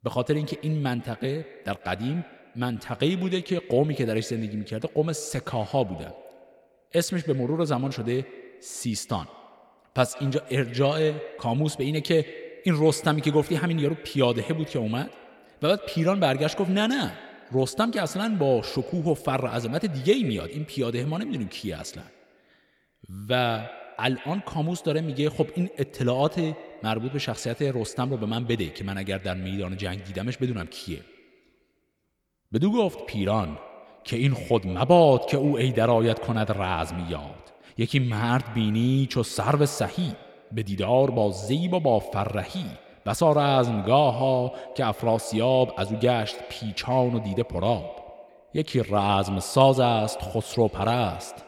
به خاطر اینکه این منطقه در قدیم منطقه‌ای بوده که قومی که درش زندگی میکرده قوم سکاها بودن اسمش به مرور زمان شده سیستان پس اینجا ارجاع کاموس به اینه که این رستمی که گفتی همین یارو پیاده بود که اومد و بعد پیران برگشت گفت نه نه رستم که اصلا با شکوه و فر و عظمت دیگه ای میاد این پیاده ما نمیدونیم کیه اصلا و الان کاموس داره میگه خب این اطلاعات مربوط به شخصیت رستم رو به من بده که من اگر در میدان جنگ دیدمش بدونم کیه به دو گفت پیران که این خود مباد که او ای درایت کند رز میاد یکی مرد بینی چو سرو صحی به دیدار با زیب و با فرحی بسا نگاه ها که افراسیاب از او گشت پیچان و دیده پراب یکی رزم ساز است خسرو پرست